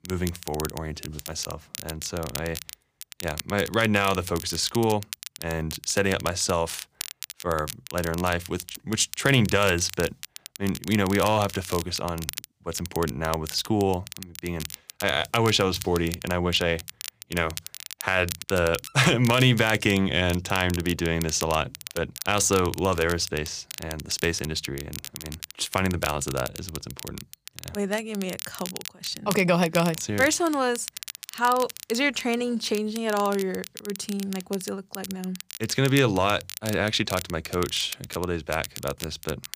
moving forward oriented with myself and so i yeah, my, right now the focus is school and setting up myself for later in life with, which training does, but I mean you know we all have to focus on what's important now with school. I mean, being, in, I I wish I was forty and I wish I, you know, had the money backing and time to be doing this a lot. But I also love aerospace and the space industry, and I mean just finding the balance of that is what's important. Yeah. Wait, that gave me a couple questions. Okay, go ahead, go ahead. First one was how is your training changing at all or your routine like what's it look like now it's going to be a lot i actually talked to my coach a couple of days back about this but